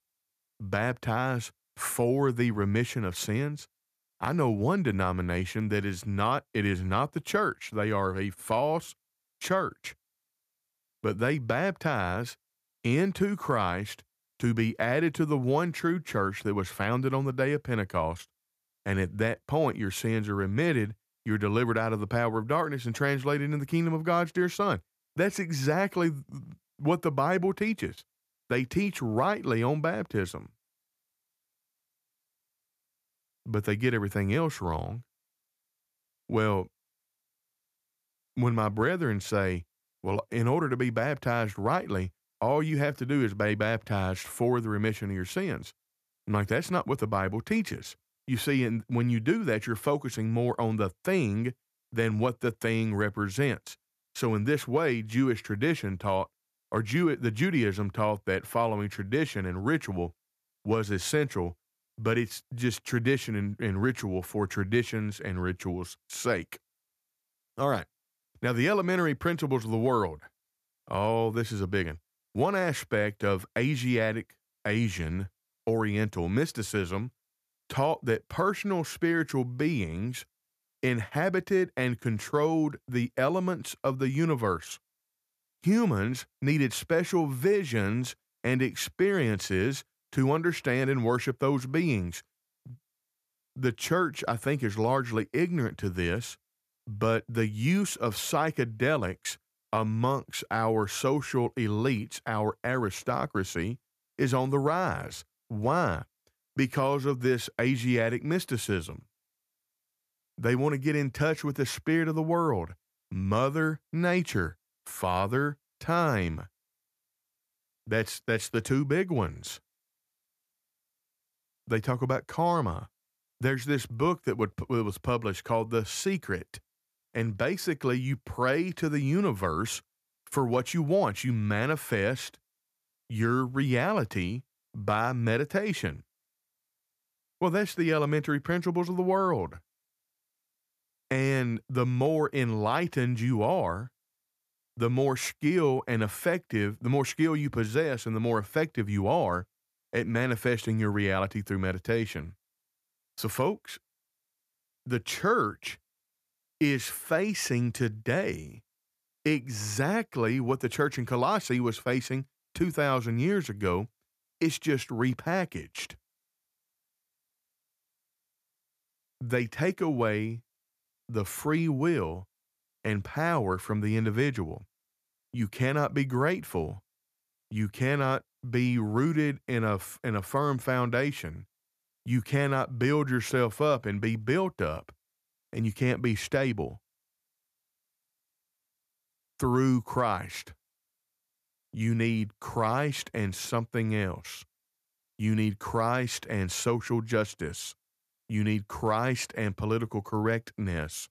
baptize for the remission of sins? I know one denomination that is not, it is not the church. They are a false church. But they baptize into Christ to be added to the one true church that was founded on the day of Pentecost. And at that point, your sins are remitted. You're delivered out of the power of darkness and translated into the kingdom of God's dear Son. That's exactly what the Bible teaches. They teach rightly on baptism, but they get everything else wrong. Well, when my brethren say, Well, in order to be baptized rightly, all you have to do is be baptized for the remission of your sins, I'm like, that's not what the Bible teaches you see and when you do that you're focusing more on the thing than what the thing represents so in this way jewish tradition taught or Jew, the judaism taught that following tradition and ritual was essential but it's just tradition and, and ritual for tradition's and ritual's sake. all right now the elementary principles of the world oh this is a big one one aspect of asiatic asian oriental mysticism. Taught that personal spiritual beings inhabited and controlled the elements of the universe. Humans needed special visions and experiences to understand and worship those beings. The church, I think, is largely ignorant to this, but the use of psychedelics amongst our social elites, our aristocracy, is on the rise. Why? Because of this Asiatic mysticism, they want to get in touch with the spirit of the world, Mother Nature, Father Time. That's, that's the two big ones. They talk about karma. There's this book that, would, that was published called The Secret. And basically, you pray to the universe for what you want, you manifest your reality by meditation. Well, that's the elementary principles of the world. And the more enlightened you are, the more skill and effective, the more skill you possess, and the more effective you are at manifesting your reality through meditation. So, folks, the church is facing today exactly what the church in Colossae was facing 2,000 years ago. It's just repackaged. They take away the free will and power from the individual. You cannot be grateful. You cannot be rooted in a, in a firm foundation. You cannot build yourself up and be built up. And you can't be stable through Christ. You need Christ and something else. You need Christ and social justice. You need Christ and political correctness.